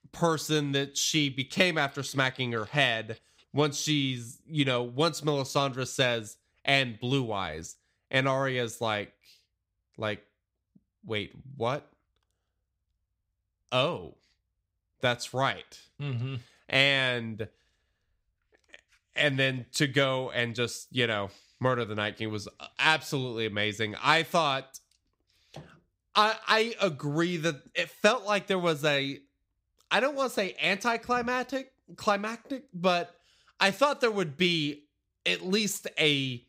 person that she became after smacking her head once she's you know once Melisandre says and blue eyes and Arya's like like wait what oh that's right mm-hmm. and and then to go and just you know murder the night king was absolutely amazing i thought i i agree that it felt like there was a i don't want to say anticlimactic climactic but i thought there would be at least a